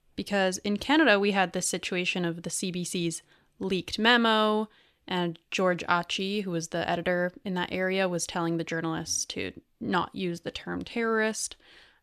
because in Canada, we had the situation of the CBC's Leaked memo, and George Achi, who was the editor in that area, was telling the journalists to not use the term terrorist.